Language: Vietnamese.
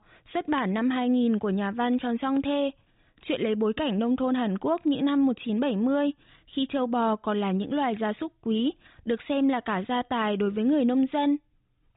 xuất bản năm 2000 của nhà văn Tròn Song Thê. Chuyện lấy bối cảnh nông thôn Hàn Quốc những năm 1970, khi châu bò còn là những loài gia súc quý, được xem là cả gia tài đối với người nông dân.